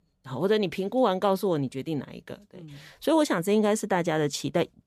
。好，或者你评估完告诉我，你决定哪一个？对、嗯，所以我想这应该是大家的期待